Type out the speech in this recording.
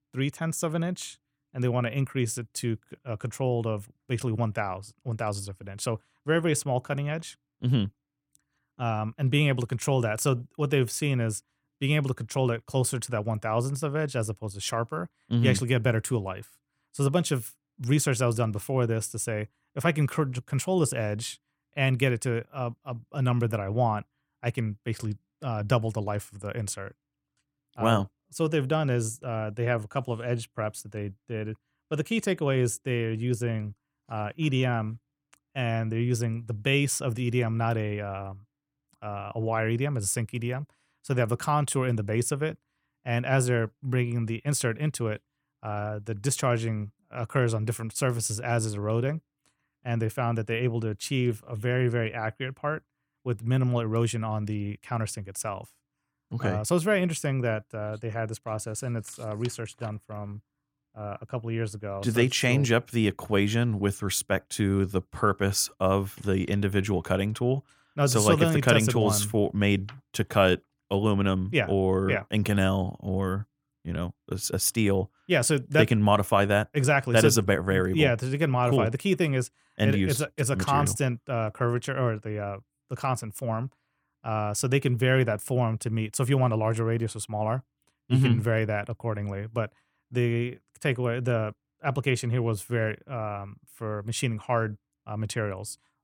three tenths of an inch and they want to increase it to a controlled of basically one thousand one thousandths of an inch so very very small cutting edge mm-hmm. um, and being able to control that so what they've seen is being able to control it closer to that one thousandth of edge as opposed to sharper, mm-hmm. you actually get better tool life. So, there's a bunch of research that was done before this to say if I can control this edge and get it to a, a, a number that I want, I can basically uh, double the life of the insert. Wow. Um, so, what they've done is uh, they have a couple of edge preps that they did. But the key takeaway is they're using uh, EDM and they're using the base of the EDM, not a, uh, a wire EDM, it's a sync EDM. So they have a contour in the base of it, and as they're bringing the insert into it, uh, the discharging occurs on different surfaces as it's eroding, and they found that they're able to achieve a very very accurate part with minimal erosion on the countersink itself. Okay. Uh, so it's very interesting that uh, they had this process, and it's uh, research done from uh, a couple of years ago. Did so they change cool. up the equation with respect to the purpose of the individual cutting tool? No, so, so like if the cutting tool one. is for, made to cut. Aluminum, yeah. or yeah. Inconel, or you know, a, a steel. Yeah, so that, they can modify that exactly. That so is a variable. Yeah, they can modify. Cool. The key thing is it, it's a, it's a constant uh, curvature or the uh, the constant form. Uh, so they can vary that form to meet. So if you want a larger radius or smaller, you mm-hmm. can vary that accordingly. But the takeaway, the application here was very um, for machining hard uh, materials.